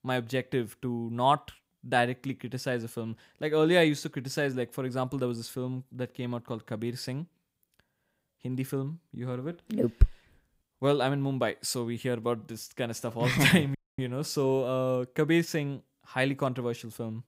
my objective to not directly criticize a film like earlier i used to criticize like for example there was this film that came out called kabir singh hindi film you heard of it nope yep. Well, I'm in Mumbai, so we hear about this kind of stuff all the time, you know. So, uh, Kabir Singh, highly controversial film,